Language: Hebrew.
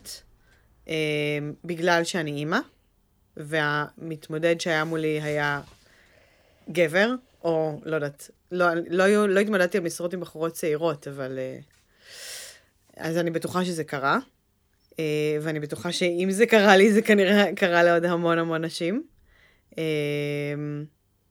אה, בגלל שאני אימא והמתמודד שהיה מולי היה גבר, או לא יודעת, לא, לא, לא, לא התמודדתי על משרות עם בחורות צעירות, אבל... אה, אז אני בטוחה שזה קרה, ואני בטוחה שאם זה קרה לי, זה כנראה קרה לעוד המון המון נשים.